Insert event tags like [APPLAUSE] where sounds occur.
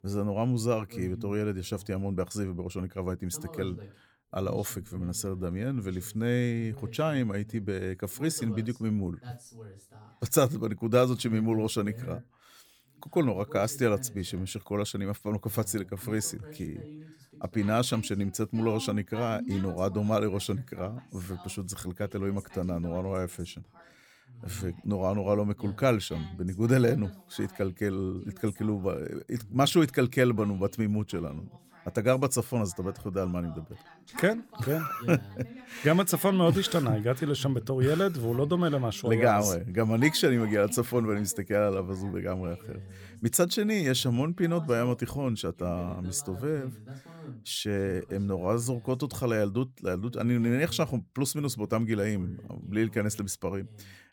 וזה נורא מוזר, כי בתור ילד ישבתי המון באכזיב ובראשו נקרא והייתי מסתכל על האופק ומנסה לדמיין, ולפני חודשיים הייתי בקפריסין בדיוק ממול. בצד, בנקודה הזאת שממול ראש הנקרח. קודם כל נורא כעסתי על עצמי, שבמשך כל השנים אף פעם לא קפצתי לקפריסין, כי הפינה שם שנמצאת מול ראש הנקרה, היא נורא דומה לראש הנקרה, ופשוט זו חלקת אלוהים הקטנה, נורא נורא יפה שם. ונורא נורא לא מקולקל שם, בניגוד אלינו, כשהתקלקלו, משהו התקלקל בנו, בתמימות שלנו. אתה גר בצפון, אז אתה בטח יודע על מה אני מדבר. כן, כן. [LAUGHS] גם הצפון מאוד השתנה, הגעתי לשם בתור ילד, והוא לא דומה למה שהוא היה. לגמרי, יצ. גם אני כשאני מגיע לצפון ואני מסתכל עליו, אז הוא לגמרי אחר. מצד שני, יש המון פינות בים התיכון, שאתה מסתובב, שהן נורא זורקות אותך לילדות, לילדות, אני נניח שאנחנו פלוס מינוס באותם גילאים, בלי להיכנס למספרים.